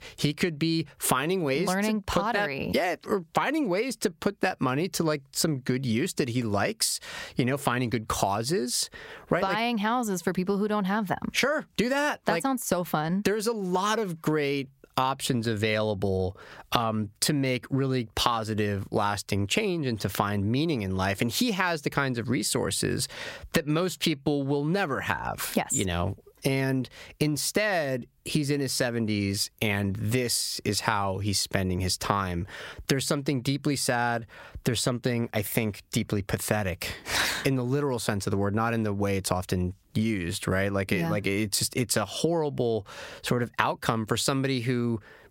He could be finding ways learning to pottery. Put that, yeah. Or finding ways to put that money to like some good use that he likes, you know, finding good causes. Right? buying like, houses for people who don't have them sure do that that like, sounds so fun there's a lot of great options available um, to make really positive lasting change and to find meaning in life and he has the kinds of resources that most people will never have yes you know and instead he's in his 70s and this is how he's spending his time there's something deeply sad there's something I think deeply pathetic, in the literal sense of the word, not in the way it's often used, right? Like, it, yeah. like it's just it's a horrible sort of outcome for somebody who